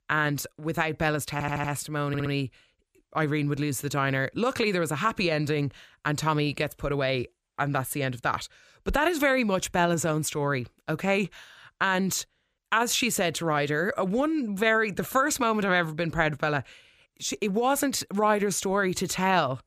and without Bella's testimony, Irene would lose the diner. Luckily, there was a happy ending and Tommy gets put away, and that's the end of that. But that is very much Bella's own story, okay? And as she said to Ryder, one very, the first moment I've ever been proud of Bella, she, it wasn't Ryder's story to tell.